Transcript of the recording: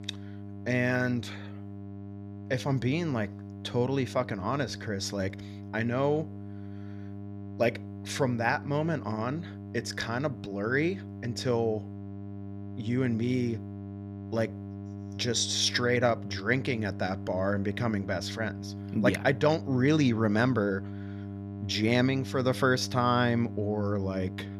And if I'm being like totally fucking honest, Chris, like I know, like from that moment on, it's kind of blurry until you and me, like just straight up drinking at that bar and becoming best friends. Like, yeah. I don't really remember jamming for the first time or like